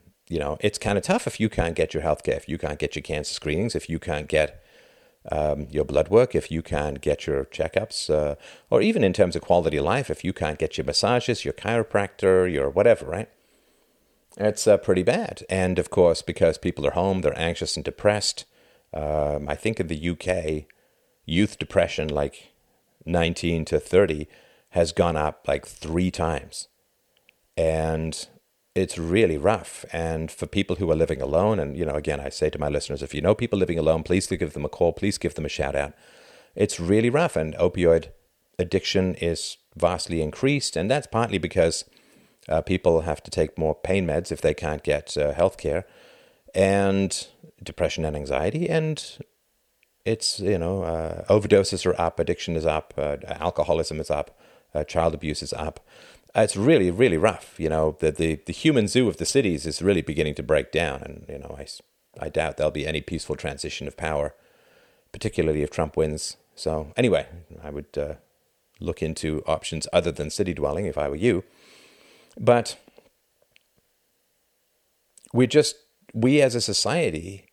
you know, it's kind of tough if you can't get your healthcare, if you can't get your cancer screenings, if you can't get um, your blood work, if you can't get your checkups, uh, or even in terms of quality of life, if you can't get your massages, your chiropractor, your whatever, right? It's uh, pretty bad. And of course, because people are home, they're anxious and depressed. Um, I think in the UK, youth depression, like 19 to 30, has gone up like three times. And. It's really rough, and for people who are living alone, and, you know, again, I say to my listeners, if you know people living alone, please give them a call. Please give them a shout-out. It's really rough, and opioid addiction is vastly increased, and that's partly because uh, people have to take more pain meds if they can't get uh, health care, and depression and anxiety, and it's, you know, uh, overdoses are up, addiction is up, uh, alcoholism is up, uh, child abuse is up, it's really, really rough. You know, the, the, the human zoo of the cities is really beginning to break down. And, you know, I, I doubt there'll be any peaceful transition of power, particularly if Trump wins. So anyway, I would uh, look into options other than city dwelling if I were you. But we just, we as a society,